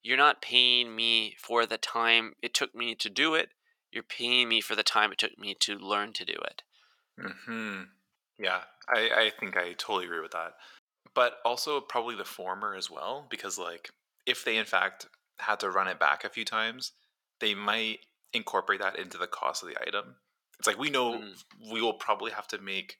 you're not paying me for the time it took me to do it; you're paying me for the time it took me to learn to do it. Mm-hmm. Yeah, I, I think I totally agree with that. But also, probably the former as well, because like if they in fact had to run it back a few times, they might incorporate that into the cost of the item. It's like we know mm. we will probably have to make